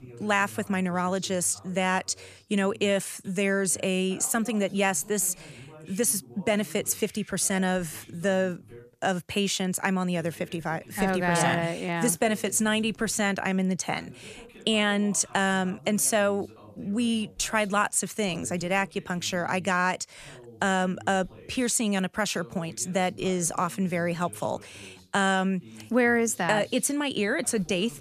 laugh with my neurologist that you know if there's a something that yes this this benefits 50% of the of patients I'm on the other 50 percent okay, yeah. This benefits 90%, I'm in the 10. And um, and so we tried lots of things. I did acupuncture. I got um a piercing on a pressure point that is often very helpful um where is that uh, it's in my ear it's a daith